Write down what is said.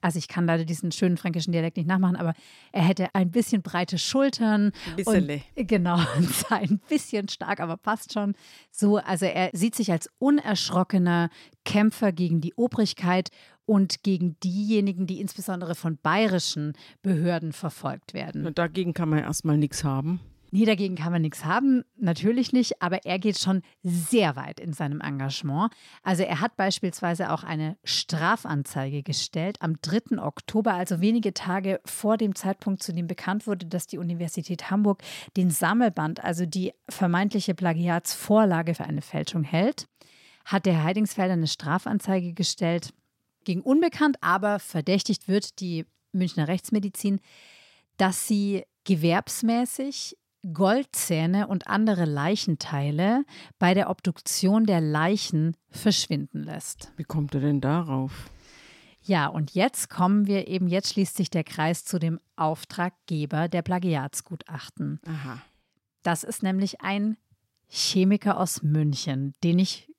also ich kann leider diesen schönen fränkischen Dialekt nicht nachmachen, aber er hätte ein bisschen breite Schultern. Ein bisschen und, leh. Genau, ein bisschen stark, aber passt schon. So, also er sieht sich als unerschrockener, Kämpfer gegen die Obrigkeit und gegen diejenigen, die insbesondere von bayerischen Behörden verfolgt werden. Und dagegen kann man erstmal nichts haben. Nee, dagegen kann man nichts haben, natürlich nicht, aber er geht schon sehr weit in seinem Engagement. Also er hat beispielsweise auch eine Strafanzeige gestellt am 3. Oktober, also wenige Tage vor dem Zeitpunkt, zu dem bekannt wurde, dass die Universität Hamburg den Sammelband, also die vermeintliche Plagiatsvorlage für eine Fälschung hält. Hat der Herr Heidingsfelder eine Strafanzeige gestellt gegen unbekannt, aber verdächtigt wird die Münchner Rechtsmedizin, dass sie gewerbsmäßig Goldzähne und andere Leichenteile bei der Obduktion der Leichen verschwinden lässt. Wie kommt er denn darauf? Ja, und jetzt kommen wir eben jetzt schließt sich der Kreis zu dem Auftraggeber der Plagiatsgutachten. Aha. Das ist nämlich ein Chemiker aus München, den ich